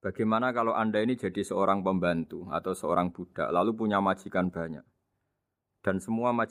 bagaimana kalau anda ini jadi seorang pembantu atau seorang budak lalu punya majikan banyak dan semua